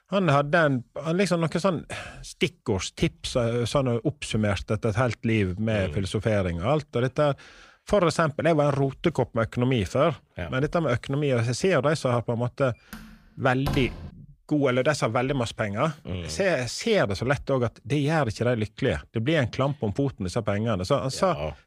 Han hadde en, han liksom noen stikkord, og sånn oppsummert etter et helt liv med mm. filosofering. og alt. Og dette, for eksempel, Jeg var en rotekopp med økonomi før. Ja. Men dette med økonomi og Jeg ser jo de som har på en måte veldig gode, eller de som har veldig masse penger. Mm. Jeg, ser, jeg ser det så lett òg at det gjør ikke de lykkelige. Det blir en klamp om foten med disse pengene. Så han altså, sa ja.